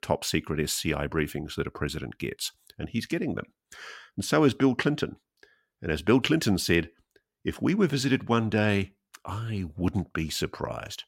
top secret SCI briefings that a president gets, and he's getting them. And so is Bill Clinton. And as Bill Clinton said, if we were visited one day, I wouldn't be surprised.